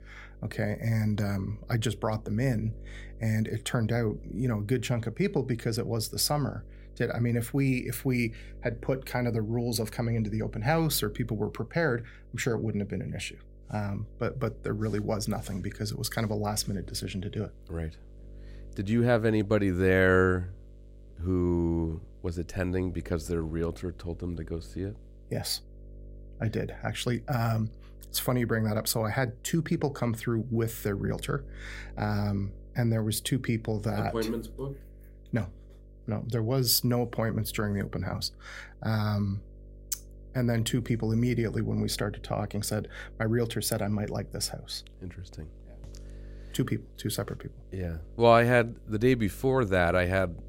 Okay. And um, I just brought them in and it turned out, you know, a good chunk of people because it was the summer. Did I mean if we if we had put kind of the rules of coming into the open house or people were prepared, I'm sure it wouldn't have been an issue. Um, but but there really was nothing because it was kind of a last minute decision to do it. Right. Did you have anybody there who was attending because their realtor told them to go see it. Yes, I did actually. Um, it's funny you bring that up. So I had two people come through with their realtor, um, and there was two people that appointments booked. No, no, there was no appointments during the open house. Um, and then two people immediately when we started talking said, "My realtor said I might like this house." Interesting. Yeah. Two people, two separate people. Yeah. Well, I had the day before that I had